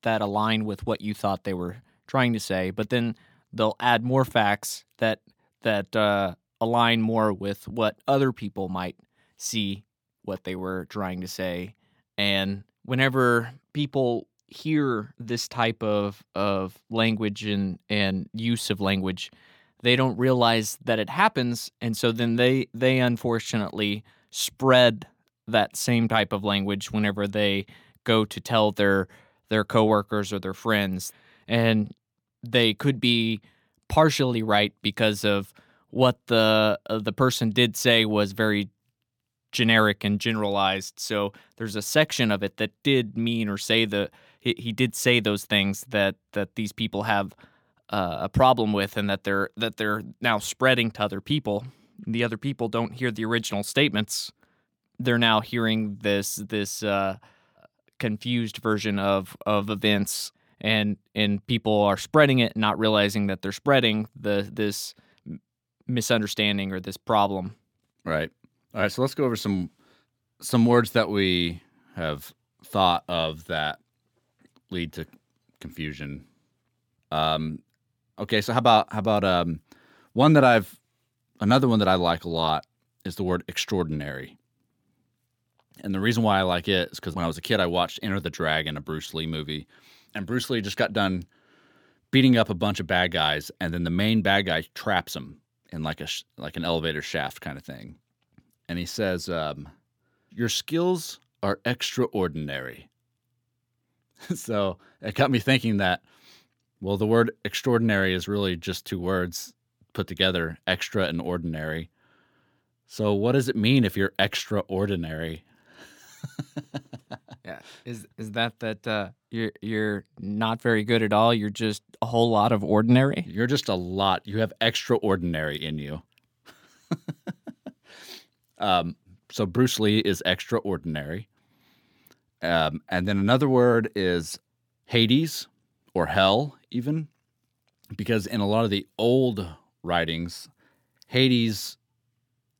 that align with what you thought they were trying to say but then they'll add more facts that that uh, align more with what other people might see what they were trying to say. And whenever people hear this type of, of language and and use of language, they don't realize that it happens. And so then they, they unfortunately spread that same type of language whenever they go to tell their their coworkers or their friends. And they could be partially right because of what the uh, the person did say was very generic and generalized. So there's a section of it that did mean or say that he, he did say those things that, that these people have uh, a problem with and that they're that they're now spreading to other people. The other people don't hear the original statements. They're now hearing this this uh, confused version of of events. And and people are spreading it, and not realizing that they're spreading the this misunderstanding or this problem. Right. All right. So let's go over some some words that we have thought of that lead to confusion. Um. Okay. So how about how about um one that I've another one that I like a lot is the word extraordinary. And the reason why I like it is because when I was a kid, I watched Enter the Dragon, a Bruce Lee movie. And Bruce Lee just got done beating up a bunch of bad guys, and then the main bad guy traps him in like a sh- like an elevator shaft kind of thing, and he says, um, "Your skills are extraordinary." so it got me thinking that, well, the word extraordinary is really just two words put together: extra and ordinary. So what does it mean if you're extraordinary? Is is that that uh, you're you're not very good at all? You're just a whole lot of ordinary. You're just a lot. You have extraordinary in you. um. So Bruce Lee is extraordinary. Um. And then another word is Hades or Hell, even, because in a lot of the old writings, Hades